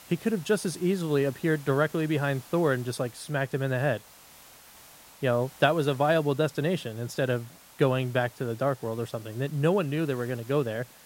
He could have just as easily appeared directly behind Thor and just like smacked him in the head. You know, that was a viable destination instead of going back to the dark world or something that no one knew they were going to go there.